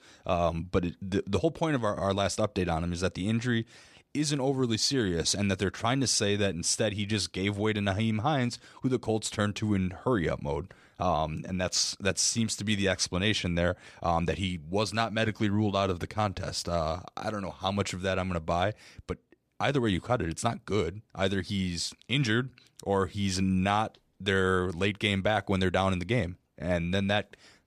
Um, but it, the, the whole point of our, our last update on him is that the injury isn't overly serious, and that they're trying to say that instead he just gave way to Naheem Hines, who the Colts turned to in hurry-up mode. Um, and that's that seems to be the explanation there. Um that he was not medically ruled out of the contest. Uh I don't know how much of that I'm gonna buy, but either way you cut it, it's not good. Either he's injured or he's not their late game back when they're down in the game. And then that